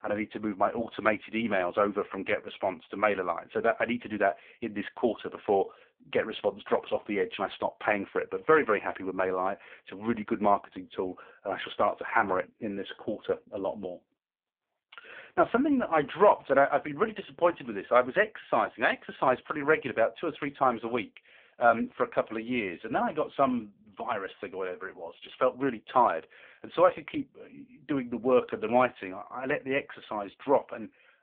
and I need to move my automated emails over from GetResponse to MailerLite. So that I need to do that in this quarter before GetResponse drops off the edge and I stop paying for it. But very, very happy with MailerLite. It's a really good marketing tool and I shall start to hammer it in this quarter a lot more. Now, something that I dropped, and I, I've been really disappointed with this. I was exercising. I exercised pretty regularly, about two or three times a week, um for a couple of years. And then I got some virus thing or whatever it was, just felt really tired. And so I could keep doing the work of the writing. I, I let the exercise drop. And,